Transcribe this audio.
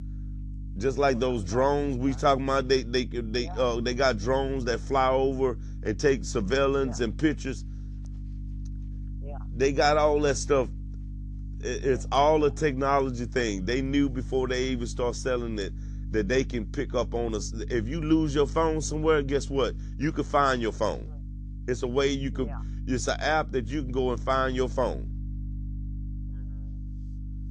just like those drones we talking about they they they, uh, they got drones that fly over and take surveillance yeah. and pictures yeah. They got all that stuff it's all a technology thing. They knew before they even start selling it that they can pick up on us. If you lose your phone somewhere, guess what? You can find your phone. It's a way you can... Yeah. it's an app that you can go and find your phone.